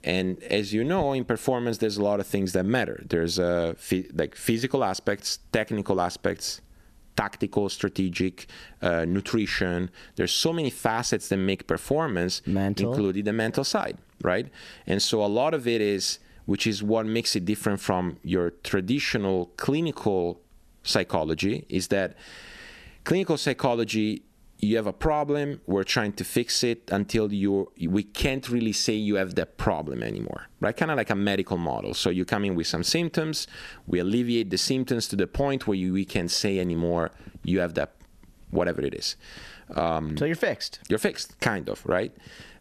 And as you know, in performance, there's a lot of things that matter. There's a like physical aspects, technical aspects, tactical, strategic, uh, nutrition. There's so many facets that make performance, mental. including the mental side. Right. And so a lot of it is, which is what makes it different from your traditional clinical psychology, is that clinical psychology, you have a problem, we're trying to fix it until you, we can't really say you have that problem anymore. Right? Kind of like a medical model. So you come in with some symptoms, we alleviate the symptoms to the point where you, we can't say anymore you have that, whatever it is. Um, so you're fixed. You're fixed, kind of, right?